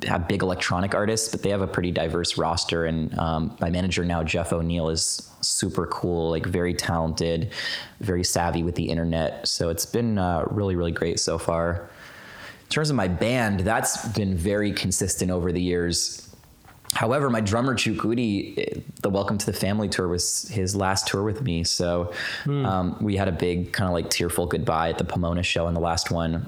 have big electronic artists, but they have a pretty diverse roster. And um, my manager now, Jeff O'Neill, is super cool, like very talented, very savvy with the internet. So it's been uh, really, really great so far. In terms of my band, that's been very consistent over the years. However, my drummer Chukudi, the Welcome to the Family tour was his last tour with me. So mm. um, we had a big kind of like tearful goodbye at the Pomona show in the last one.